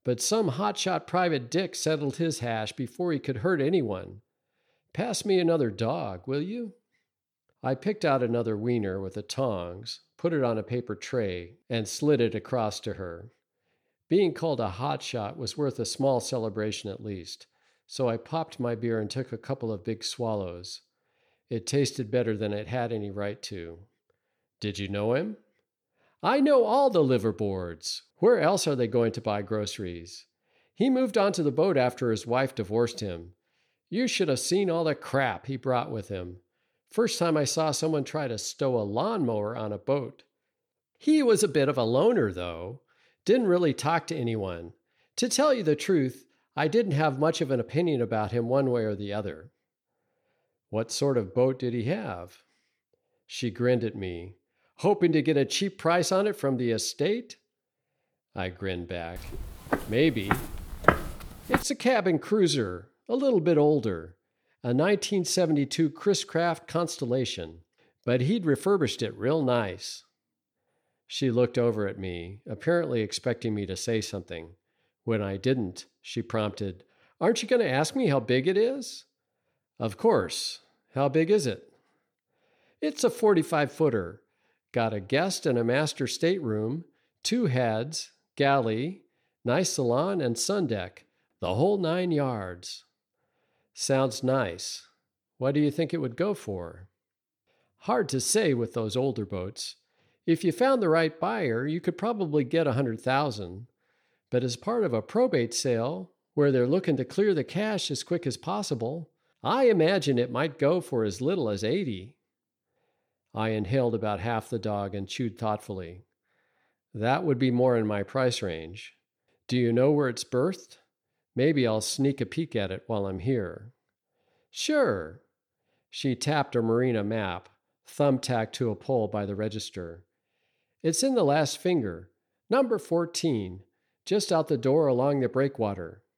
but some hotshot private Dick settled his hash before he could hurt anyone. Pass me another dog, will you? I picked out another wiener with the tongs, put it on a paper tray, and slid it across to her. Being called a hotshot was worth a small celebration, at least. So I popped my beer and took a couple of big swallows. It tasted better than it had any right to. Did you know him? I know all the liverboards. Where else are they going to buy groceries? He moved onto the boat after his wife divorced him. You should have seen all the crap he brought with him. First time I saw someone try to stow a lawnmower on a boat. He was a bit of a loner though. Didn't really talk to anyone. To tell you the truth. I didn't have much of an opinion about him, one way or the other. What sort of boat did he have? She grinned at me. Hoping to get a cheap price on it from the estate? I grinned back. Maybe. It's a cabin cruiser, a little bit older, a 1972 Chris Craft Constellation, but he'd refurbished it real nice. She looked over at me, apparently expecting me to say something. When I didn't, she prompted. Aren't you gonna ask me how big it is? Of course. How big is it? It's a forty five footer. Got a guest and a master stateroom, two heads, galley, nice salon and sun deck, the whole nine yards. Sounds nice. What do you think it would go for? Hard to say with those older boats. If you found the right buyer, you could probably get a hundred thousand but as part of a probate sale where they're looking to clear the cash as quick as possible i imagine it might go for as little as eighty i inhaled about half the dog and chewed thoughtfully that would be more in my price range. do you know where it's berthed maybe i'll sneak a peek at it while i'm here sure she tapped a marina map thumbtacked to a pole by the register it's in the last finger number fourteen. Just out the door along the breakwater.